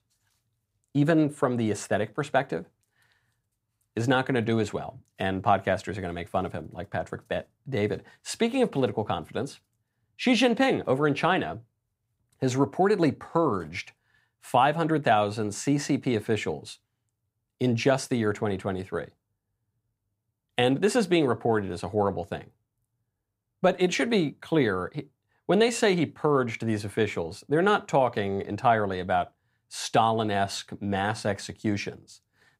even from the aesthetic perspective. Is not going to do as well, and podcasters are going to make fun of him, like Patrick Bette, David. Speaking of political confidence, Xi Jinping over in China has reportedly purged 500,000 CCP officials in just the year 2023, and this is being reported as a horrible thing. But it should be clear when they say he purged these officials, they're not talking entirely about Stalinesque mass executions